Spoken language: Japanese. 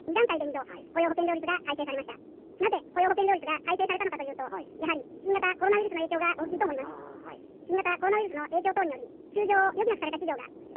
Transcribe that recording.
2段階で2度、はい、雇用保険料率が改正されましたなぜ雇用保険両立が改正されたのかとというと、はい、やはり新型コロナウイルスの影響が大きいいと思います、はい、新型コロナウイルスの影響等により、休業を余儀なくされた企業が